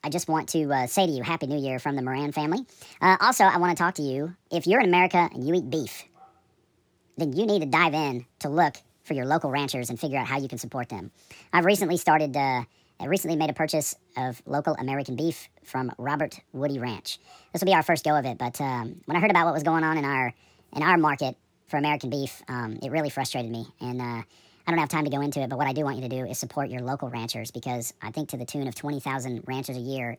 i just want to uh, say to you happy new year from the moran family uh, also i want to talk to you if you're in america and you eat beef then you need to dive in to look for your local ranchers and figure out how you can support them i've recently started uh, recently made a purchase of local american beef from robert woody ranch this will be our first go of it, but um, when I heard about what was going on in our in our market for American beef, um, it really frustrated me. And uh, I don't have time to go into it, but what I do want you to do is support your local ranchers because I think to the tune of twenty thousand ranchers a year